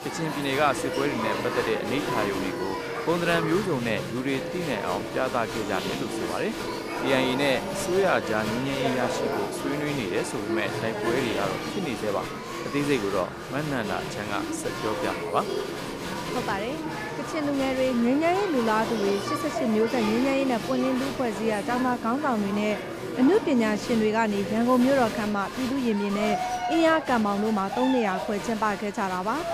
ကချင်ပြည်နယ်ကစစ်ပွဲတွေနဲ့ပတ်သက်တဲ့အနည်းထာယုံတွေကိုပုံတရံမျိုးစုံနဲ့လူတွေသိနေအောင်ကြားတာခဲ့ကြတယ်လို့ဆိုပါတယ် KIA နဲ့အစိုးရကြားငြင်းငြင်းရေးရရှိဖို့ဆွေးနွေးနေတယ်ဆိုပေမဲ့တိုက်ပွဲတွေကတော့ဖြစ်နေသေးပါအသေးစိတ်ကိုတော့မနှန္ဒာချန်းကဆက်ပြောပြမှာပါဟုတ်ပါတယ်ကချင်လူငယ်တွေငញ្ញမ်းရဲ့လူလားသူတွေ88မျိုးဆက်ငញ្ញမ်းရဲ့နဲ့ပွင့်လင်းလူဖွဲ့စည်းရအကြမ်းသားကောင်းဆောင်တွေနဲ့အနုပညာရှင်တွေကနေရန်ကုန်မြို့တော်ကမှပြည်သူရင်ပြင်နဲ့အင်းရအက္ကံောင်တို့မှာသုံးနေရခွဲချင်းပခဲ့ကြတာပ